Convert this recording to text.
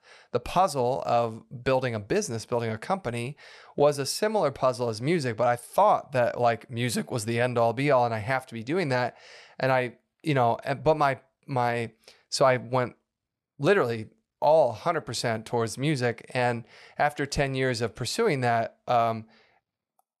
The puzzle of building a business, building a company, was a similar puzzle as music. But I thought that like music was the end all be all, and I have to be doing that. And I, you know, but my my so i went literally all 100% towards music and after 10 years of pursuing that um,